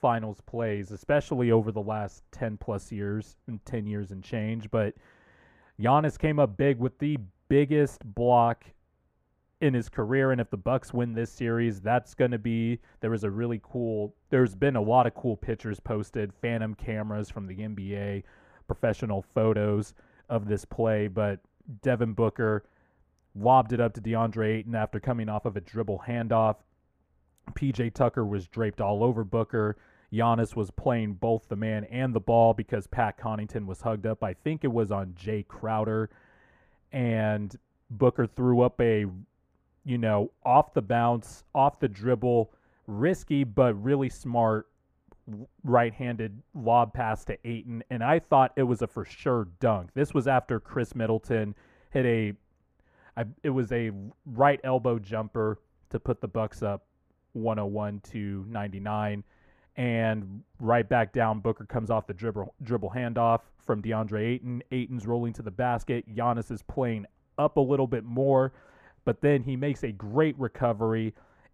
plays, especially over the last 10 plus years, and 10 years and change. But Giannis came up big with the biggest block in his career. And if the Bucks win this series, that's going to be there. Is a really cool. There's been a lot of cool pictures posted. Phantom cameras from the NBA, professional photos. Of this play, but Devin Booker lobbed it up to DeAndre Ayton after coming off of a dribble handoff. PJ Tucker was draped all over Booker. Giannis was playing both the man and the ball because Pat Connington was hugged up. I think it was on Jay Crowder. And Booker threw up a, you know, off the bounce, off the dribble, risky, but really smart right-handed lob pass to Aiton and I thought it was a for sure dunk this was after Chris Middleton hit a I, it was a right elbow jumper to put the bucks up 101 to 99 and right back down Booker comes off the dribble dribble handoff from DeAndre Aiton Aiton's rolling to the basket Giannis is playing up a little bit more but then he makes a great recovery